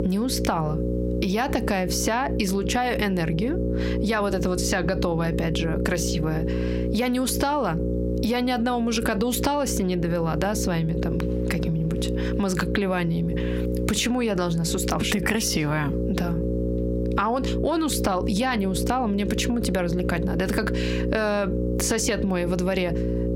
не устала. Я такая вся излучаю энергию. Я вот эта вот вся готовая, опять же, красивая. Я не устала. Я ни одного мужика до усталости не довела, да, своими там какими-нибудь мозгоклеваниями. Почему я должна с усталостью? Ты красивая. Да. А он, он устал. Я не устала. Мне почему тебя развлекать надо? Это как э, сосед мой во дворе,